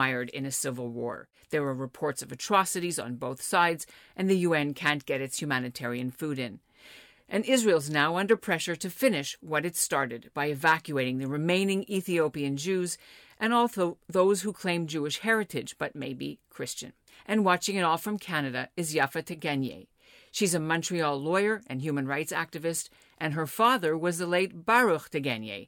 in a civil war. There are reports of atrocities on both sides and the UN can't get its humanitarian food in. And Israel's now under pressure to finish what it started by evacuating the remaining Ethiopian Jews and also those who claim Jewish heritage but may be Christian. And watching it all from Canada is Yaffa Tegenye. She's a Montreal lawyer and human rights activist and her father was the late Baruch Tegenye.